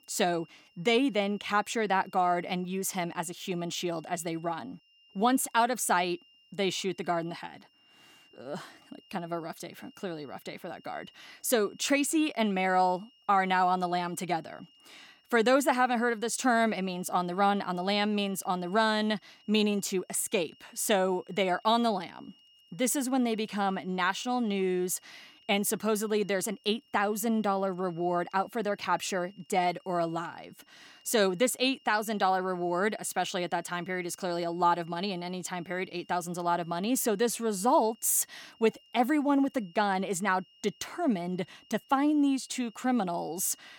So they then capture that guard and use him as a human shield as they run. Once out of sight, they shoot the guard in the head like kind of a rough day for clearly a rough day for that guard so tracy and merrill are now on the lamb together for those that haven't heard of this term it means on the run on the lamb means on the run meaning to escape so they are on the lamb this is when they become national news and supposedly there's an $8,000 reward out for their capture, dead or alive. So this $8,000 reward, especially at that time period, is clearly a lot of money in any time period. $8,000 is a lot of money. So this results with everyone with a gun is now determined to find these two criminals,